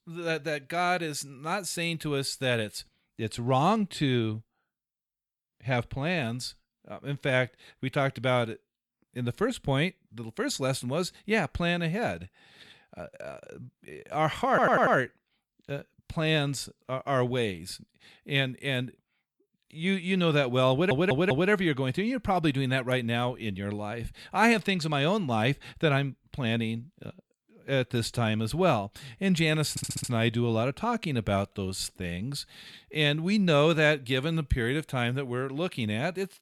that that God is not saying to us that it's it's wrong to have plans. In fact, we talked about it in the first point. The first lesson was: Yeah, plan ahead. Our heart plans our ways and and you you know that well whatever you're going through you're probably doing that right now in your life i have things in my own life that i'm planning uh, at this time as well. And Janice and I do a lot of talking about those things. And we know that given the period of time that we're looking at, it's,